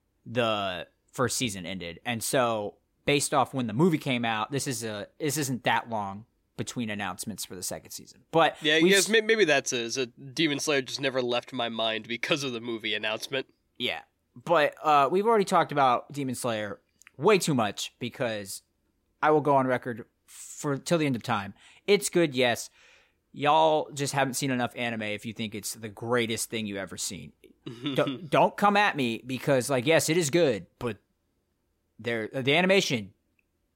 the first season ended. And so, based off when the movie came out, this is a this isn't that long between announcements for the second season. But Yeah, yes, st- maybe that's a, a Demon Slayer just never left my mind because of the movie announcement. Yeah. But uh, we've already talked about Demon Slayer way too much because I will go on record for till the end of time. It's good, yes. Y'all just haven't seen enough anime. If you think it's the greatest thing you've ever seen, don't, don't come at me. Because like, yes, it is good, but there the animation